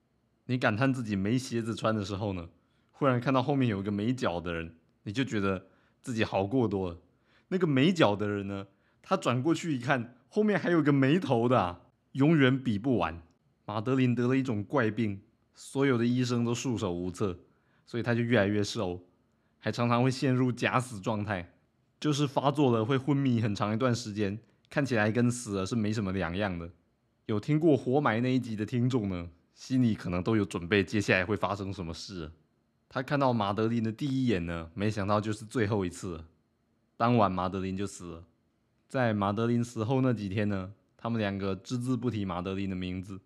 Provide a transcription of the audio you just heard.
你感叹自己没鞋子穿的时候呢，忽然看到后面有个没脚的人，你就觉得自己好过多了。那个没脚的人呢，他转过去一看，后面还有个没头的、啊。永远比不完。马德琳得了一种怪病，所有的医生都束手无策，所以他就越来越瘦，还常常会陷入假死状态，就是发作了会昏迷很长一段时间，看起来跟死了是没什么两样的。有听过活埋那一集的听众呢，心里可能都有准备接下来会发生什么事。他看到马德琳的第一眼呢，没想到就是最后一次。当晚马德琳就死了。在马德琳死后那几天呢？他们两个只字不提马德里的名字